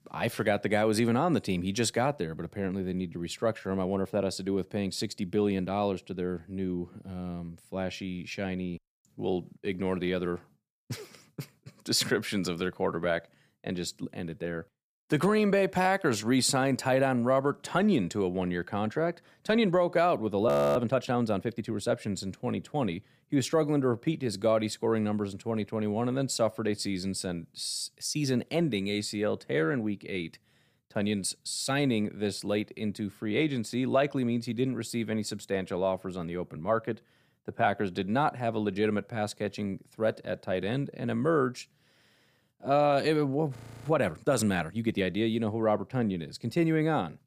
I forgot the guy was even on the team. He just got there, but apparently they need to restructure him. I wonder if that has to do with paying $60 billion to their new um, flashy, shiny, we'll ignore the other descriptions of their quarterback. And just ended there. The Green Bay Packers re signed tight end Robert Tunyon to a one year contract. Tunyon broke out with 11 touchdowns on 52 receptions in 2020. He was struggling to repeat his gaudy scoring numbers in 2021 and then suffered a season, send, season ending ACL tear in week eight. Tunyon's signing this late into free agency likely means he didn't receive any substantial offers on the open market. The Packers did not have a legitimate pass catching threat at tight end and emerged. Uh, it, whatever doesn't matter you get the idea you know who robert tunyon is continuing on